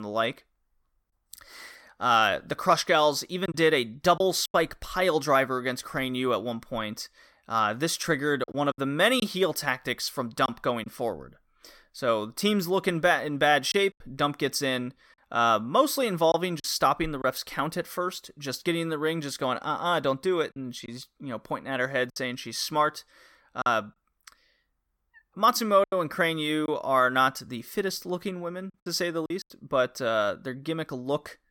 the like. Uh, the crush gals even did a double spike pile driver against crane u at one point uh, this triggered one of the many heel tactics from dump going forward so the teams looking ba- in bad shape dump gets in uh, mostly involving just stopping the refs count at first just getting in the ring just going uh-uh don't do it and she's you know pointing at her head saying she's smart uh, matsumoto and crane u are not the fittest looking women to say the least but uh, their gimmick look